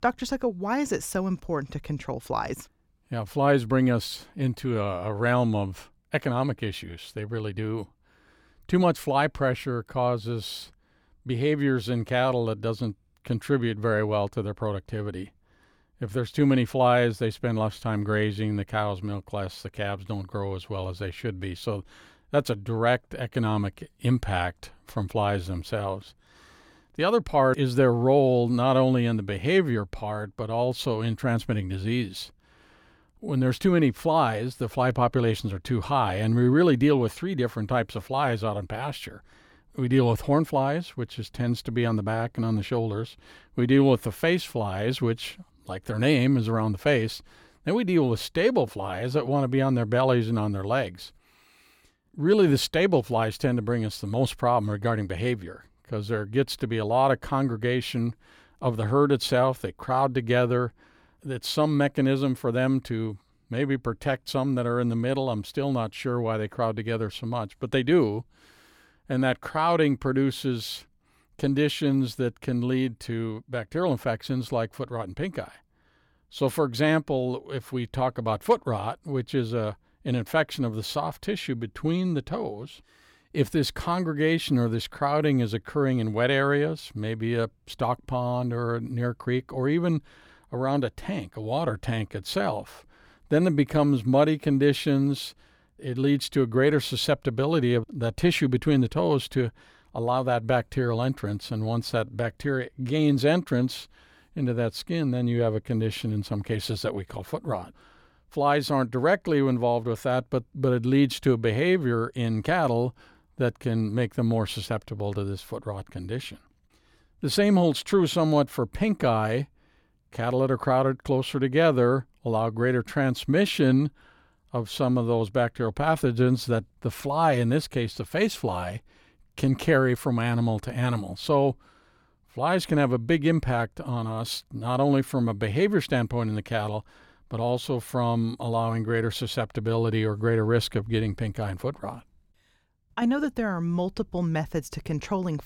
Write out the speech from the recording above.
Dr. Stucca, why is it so important to control flies? Yeah, flies bring us into a, a realm of economic issues. They really do. Too much fly pressure causes behaviors in cattle that doesn't contribute very well to their productivity if there's too many flies they spend less time grazing the cows milk less the calves don't grow as well as they should be so that's a direct economic impact from flies themselves the other part is their role not only in the behavior part but also in transmitting disease when there's too many flies the fly populations are too high and we really deal with three different types of flies out in pasture we deal with horn flies, which is, tends to be on the back and on the shoulders. We deal with the face flies, which, like their name, is around the face. Then we deal with stable flies that want to be on their bellies and on their legs. Really, the stable flies tend to bring us the most problem regarding behavior because there gets to be a lot of congregation of the herd itself. They crowd together. That's some mechanism for them to maybe protect some that are in the middle. I'm still not sure why they crowd together so much, but they do. And that crowding produces conditions that can lead to bacterial infections like foot rot and pink eye. So, for example, if we talk about foot rot, which is a, an infection of the soft tissue between the toes, if this congregation or this crowding is occurring in wet areas, maybe a stock pond or near a creek or even around a tank, a water tank itself, then it becomes muddy conditions. It leads to a greater susceptibility of that tissue between the toes to allow that bacterial entrance. And once that bacteria gains entrance into that skin, then you have a condition in some cases that we call foot rot. Flies aren't directly involved with that, but, but it leads to a behavior in cattle that can make them more susceptible to this foot rot condition. The same holds true somewhat for pink eye cattle that are crowded closer together allow greater transmission of some of those bacterial pathogens that the fly in this case the face fly can carry from animal to animal. So flies can have a big impact on us not only from a behavior standpoint in the cattle but also from allowing greater susceptibility or greater risk of getting pink eye and foot rot. I know that there are multiple methods to controlling